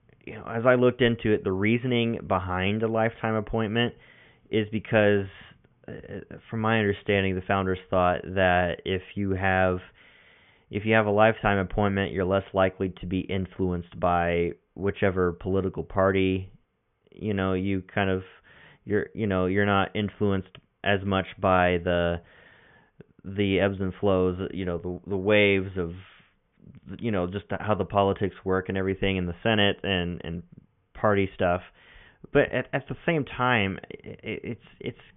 know, as I looked into it, the reasoning behind a lifetime appointment is because, from my understanding, the founders thought that if you have, if you have a lifetime appointment, you're less likely to be influenced by whichever political party, you know, you kind of, you're, you know, you're not influenced as much by the. The ebbs and flows, you know, the the waves of, you know, just how the politics work and everything in the Senate and and party stuff, but at at the same time, it, it's it's